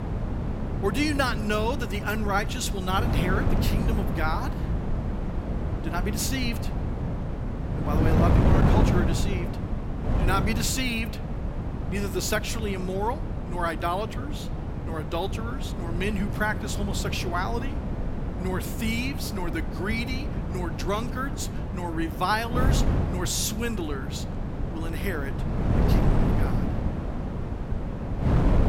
Or do you not know that the unrighteous will not inherit the kingdom of God? Do not be deceived. And by the way, a lot of people in our culture are deceived. Do not be deceived. Neither the sexually immoral, nor idolaters, nor adulterers, nor men who practice homosexuality, nor thieves, nor the greedy, nor drunkards, nor revilers, nor swindlers will inherit the kingdom of God.